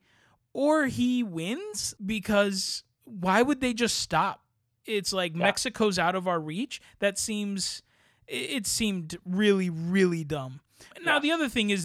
or he wins because why would they just stop? It's like yeah. Mexico's out of our reach. That seems, it seemed really, really dumb. Yeah. Now, the other thing is